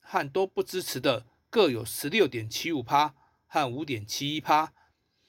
和都不支持的各有十六点七五趴和五点七一趴